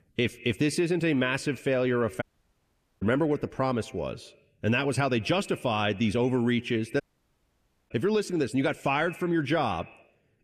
If If this isn't a massive failure of Fauciism, remember what the promise was, and that was how they justified these overreaches. That's if you're listening to this and you got fired from your job,